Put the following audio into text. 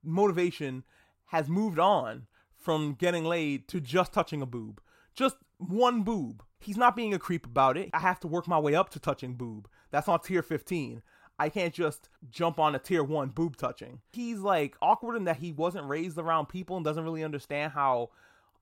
motivation has moved on from getting laid to just touching a boob, just one boob. He's not being a creep about it. I have to work my way up to touching boob. That's on tier fifteen. I can't just jump on a tier one boob touching. He's like awkward in that he wasn't raised around people and doesn't really understand how